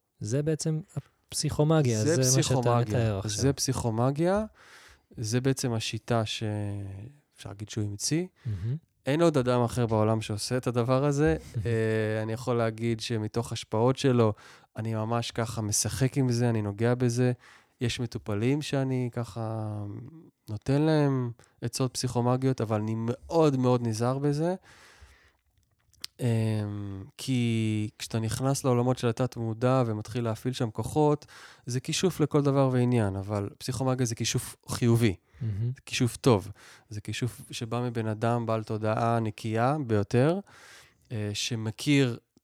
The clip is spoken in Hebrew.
זה בעצם הפסיכומגיה, זה, זה מה שאתה מתאר עכשיו. זה פסיכומגיה, זה בעצם השיטה שאפשר להגיד שהוא המציא. Mm-hmm. אין עוד אדם אחר בעולם שעושה את הדבר הזה. Mm-hmm. Uh, אני יכול להגיד שמתוך השפעות שלו, אני ממש ככה משחק עם זה, אני נוגע בזה. יש מטופלים שאני ככה נותן להם עצות פסיכומגיות, אבל אני מאוד מאוד נזהר בזה. כי כשאתה נכנס לעולמות של התת-מודע ומתחיל להפעיל שם כוחות, זה כישוף לכל דבר ועניין, אבל פסיכומגיה זה כישוף חיובי, כישוף mm-hmm. טוב. זה כישוף שבא מבן אדם בעל תודעה נקייה ביותר, שמכיר